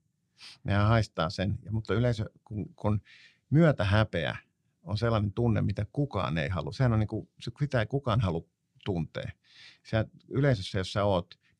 me haistaa sen. Ja, mutta yleisö, kun, kun myötä häpeä, on sellainen tunne, mitä kukaan ei halua. Sehän on niin kuin, sitä ei kukaan halua tuntea. Sehän yleisössä, jossa sä oot,